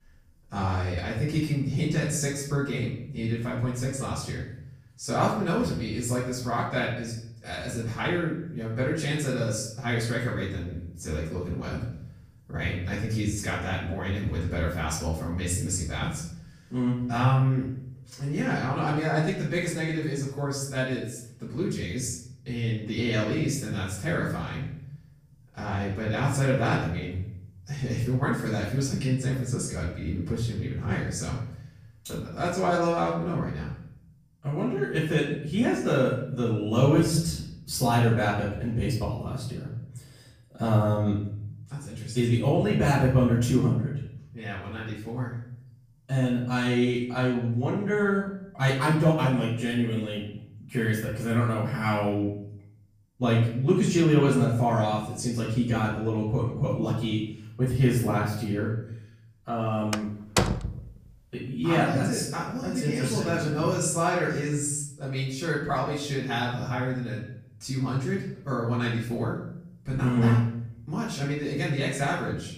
Uh, I think he can hint at six per game. He did five point six last year, so Alec Manoa, to me is like this rock that is has a higher you know better chance at a higher strikeout rate than say like Logan Webb, right? I think he's got that more in him with a better fastball for miss, missing bats, mm. um, and yeah I don't know I mean I think the biggest negative is of course that it's the Blue Jays in the AL East and that's terrifying, uh, but outside of that I mean. If it weren't for that, if he was like in San Francisco, I'd be even pushing him even higher. So that's why I love Alcino right now. I wonder if it—he has the the lowest slider babbip in baseball last year. Um, That's interesting. He's the only babbip under two hundred. Yeah, one ninety four. And I I wonder I, I don't I'm like genuinely curious that because I don't know how like Lucas Giolito wasn't that far off. It seems like he got a little quote unquote lucky. With his last year, um, yeah, I'm willing, that's, to, I'm willing that's to gamble that Manoa's me. slider is. I mean, sure, it probably should have a higher than a 200 or a 194, but not mm-hmm. that much. I mean, the, again, the X average